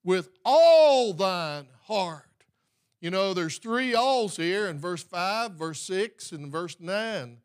with all thine heart you know there's three alls here in verse 5 verse 6 and verse 9